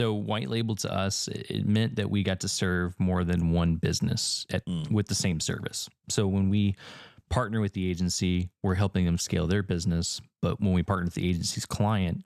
white label to us, it meant that we got to serve more than one business at, mm. with the same service. So when we partner with the agency, we're helping them scale their business, but when we partner with the agency's client,